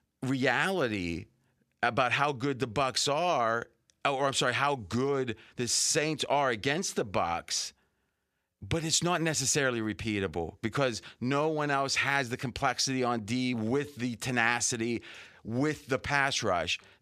reality about how good the bucks are or I'm sorry how good the saints are against the bucks but it's not necessarily repeatable because no one else has the complexity on D with the tenacity with the pass rush